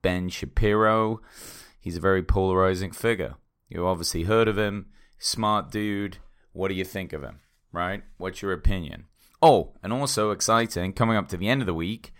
Ben Shapiro. He's a very polarizing figure. You've obviously heard of him. Smart dude. What do you think of him? Right? What's your opinion? Oh, and also exciting coming up to the end of the week